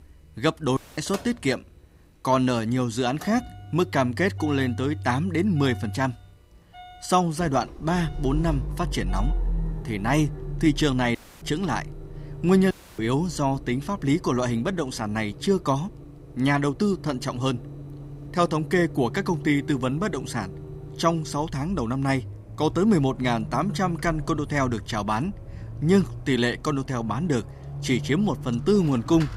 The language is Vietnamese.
gấp đôi lãi suất tiết kiệm. Còn ở nhiều dự án khác, mức cam kết cũng lên tới 8 đến 10%. Sau giai đoạn 3, 4 năm phát triển nóng, thì nay thị trường này chững lại. Nguyên nhân yếu do tính pháp lý của loại hình bất động sản này chưa có, nhà đầu tư thận trọng hơn. Theo thống kê của các công ty tư vấn bất động sản, trong 6 tháng đầu năm nay, có tới 11.800 căn condotel được chào bán, nhưng tỷ lệ condotel bán được chỉ chiếm 1 phần 4 nguồn cung